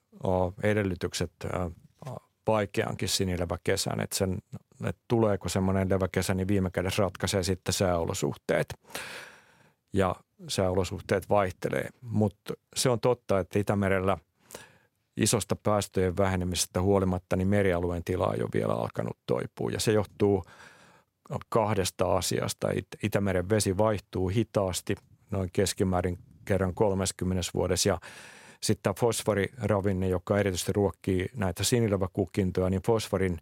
edellytykset vaikeankin sinilevä kesän, että, sen, et tuleeko semmoinen levä niin viime kädessä ratkaisee sitten sääolosuhteet ja sääolosuhteet vaihtelee. Mutta se on totta, että Itämerellä isosta päästöjen vähenemisestä huolimatta, niin merialueen tila ei ole vielä alkanut toipua ja se johtuu kahdesta asiasta. Itämeren vesi vaihtuu hitaasti noin keskimäärin kerran 30 vuodessa. Ja sitten tämä fosforiravinne, joka erityisesti ruokkii näitä sinileväkukintoja, niin fosforin